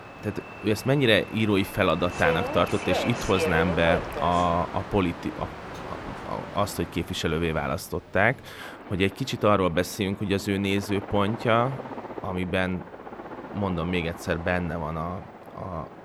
tehát ő ezt mennyire írói feladatának tartott, és itt hoznám be a, a politikai. A, azt, hogy képviselővé választották, hogy egy kicsit arról beszéljünk, hogy az ő nézőpontja, amiben mondom még egyszer, benne van a, a,